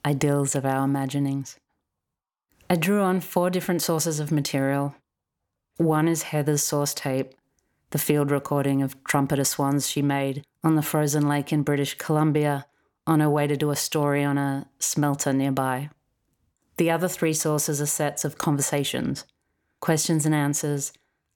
ideals of our imaginings i drew on four different sources of material one is heather's source tape the field recording of trumpeter swans she made on the frozen lake in british columbia on her way to do a story on a smelter nearby. The other three sources are sets of conversations, questions and answers